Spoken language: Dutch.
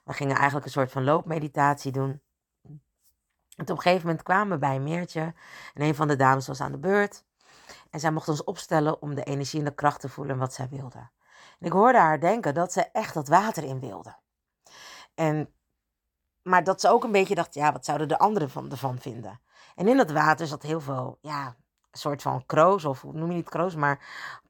we gingen eigenlijk een soort van loopmeditatie doen. Op een gegeven moment kwamen we bij een meertje en een van de dames was aan de beurt. En zij mocht ons opstellen om de energie en de kracht te voelen wat zij wilde. En ik hoorde haar denken dat ze echt dat water in wilde. En, maar dat ze ook een beetje dacht: ja, wat zouden de anderen van, ervan vinden? En in dat water zat heel veel ja, soort van kroos, of noem je niet kroos, maar